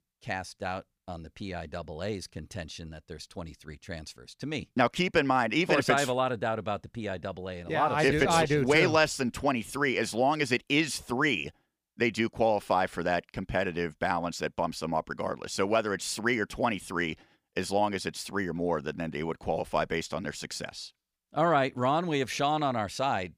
cast out on the PIAA's contention that there's 23 transfers to me. Now, keep in mind, even course, if I have a lot of doubt about the PIAA, and yeah, a lot yeah, of I if do, it's I do way too. less than 23, as long as it is three, they do qualify for that competitive balance that bumps them up regardless. So, whether it's three or 23, as long as it's three or more, then they would qualify based on their success all right ron we have sean on our side